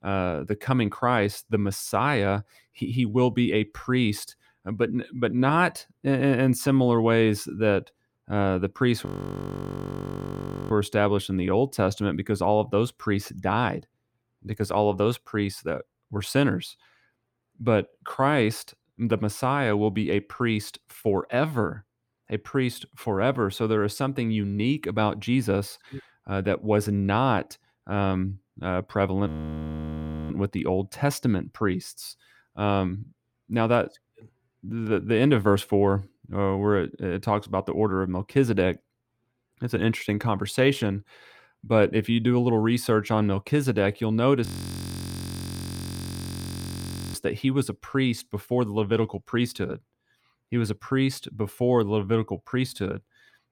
the coming Christ, the Messiah, he, he will be a priest, but, but not in, in similar ways that uh, the priests were established in the Old Testament because all of those priests died because all of those priests that were sinners but christ the messiah will be a priest forever a priest forever so there is something unique about jesus uh, that was not um, uh, prevalent with the old testament priests um, now that the, the end of verse four uh, where it talks about the order of melchizedek it's an interesting conversation but if you do a little research on Melchizedek you'll notice that he was a priest before the Levitical priesthood he was a priest before the Levitical priesthood